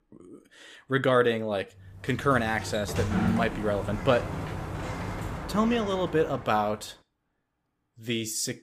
regarding like concurrent access that might be relevant but tell me a little bit about the